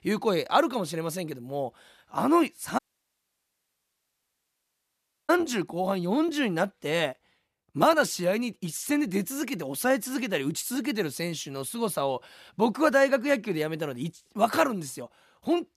いう声あるかもしれませんけどもあの30後半40になってまだ試合に一戦で出続けて、抑え続けたり、打ち続けてる選手の凄さを、僕は大学野球で辞めたので、わかるんですよ。本